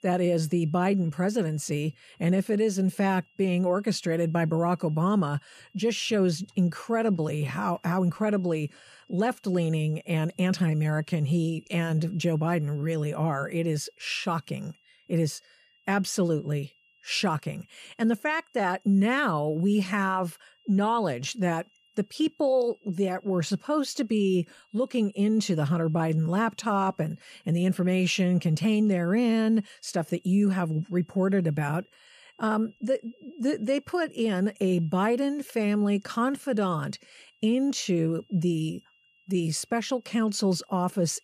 that is the Biden presidency and if it is in fact being orchestrated by Barack Obama just shows incredibly how how incredibly left-leaning and anti-american he and Joe Biden really are it is shocking it is absolutely shocking and the fact that now we have knowledge that the people that were supposed to be looking into the Hunter Biden laptop and and the information contained therein, stuff that you have reported about, um, they the, they put in a Biden family confidant into the the special counsel's office